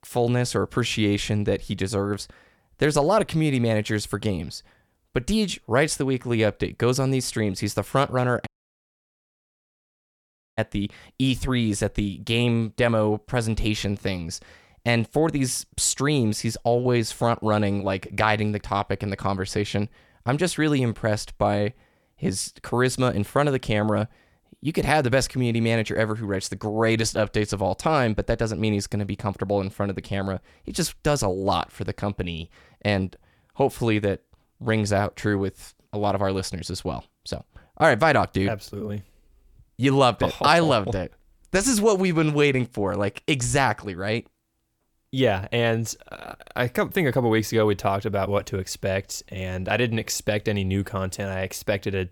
or appreciation that he deserves. There's a lot of community managers for games. But Deej writes the weekly update, goes on these streams. He's the front runner at the E3s, at the game demo presentation things, and for these streams, he's always front running, like guiding the topic and the conversation. I'm just really impressed by his charisma in front of the camera. You could have the best community manager ever who writes the greatest updates of all time, but that doesn't mean he's going to be comfortable in front of the camera. He just does a lot for the company, and hopefully that rings out true with a lot of our listeners as well all right vidoc dude absolutely you loved the it whole i whole. loved it this is what we've been waiting for like exactly right yeah and uh, i think a couple weeks ago we talked about what to expect and i didn't expect any new content i expected a